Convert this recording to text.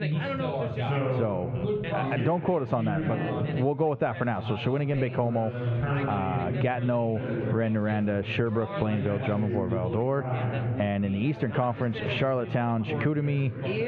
so mm-hmm. uh, don't quote us on that but we'll go with that for now so Shawinigan, in uh gatineau randaranda sherbrooke blainville Drummondville, dor and in the eastern conference charlottetown Chicoutimi